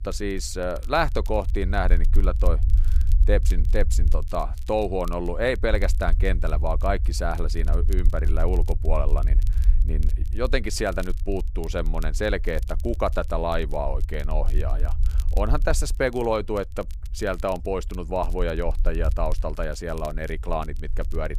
siis lähtökohtiin nähden, niin kyllä toi, Tepsin, Tepsin tota, touhu on ollut, ei pelkästään kentällä, vaan kaikki sählä siinä ympärillä ja ulkopuolella, niin, niin jotenkin sieltä nyt puuttuu semmoinen selkeä, että kuka tätä laivaa oikein ohjaa. Ja onhan tässä spekuloitu, että sieltä on poistunut vahvoja johtajia taustalta ja siellä on eri klaanit, mitkä